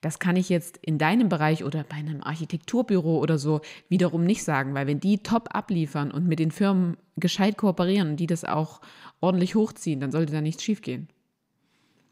Das kann ich jetzt in deinem Bereich oder bei einem Architekturbüro oder so wiederum nicht sagen, weil, wenn die top abliefern und mit den Firmen gescheit kooperieren und die das auch ordentlich hochziehen, dann sollte da nichts schief gehen.